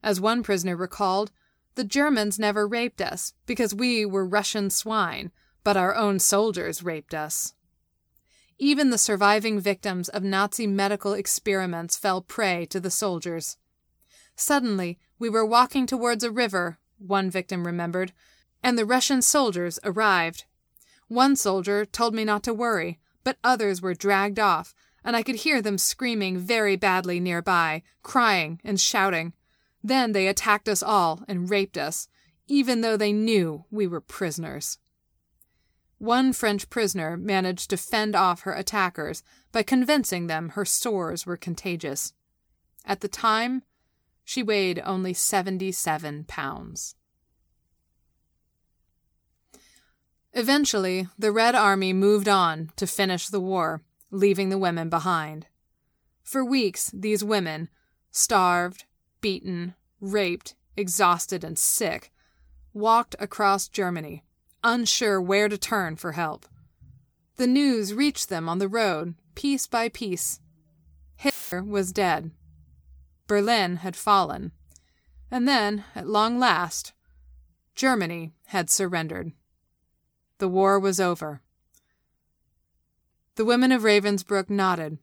As one prisoner recalled, the Germans never raped us because we were Russian swine, but our own soldiers raped us. Even the surviving victims of Nazi medical experiments fell prey to the soldiers. Suddenly, we were walking towards a river, one victim remembered, and the Russian soldiers arrived. One soldier told me not to worry, but others were dragged off, and I could hear them screaming very badly nearby, crying and shouting. Then they attacked us all and raped us, even though they knew we were prisoners. One French prisoner managed to fend off her attackers by convincing them her sores were contagious. At the time, She weighed only 77 pounds. Eventually, the Red Army moved on to finish the war, leaving the women behind. For weeks, these women, starved, beaten, raped, exhausted, and sick, walked across Germany, unsure where to turn for help. The news reached them on the road, piece by piece Hitler was dead. Berlin had fallen, and then, at long last, Germany had surrendered. The war was over. The women of Ravensbrook nodded,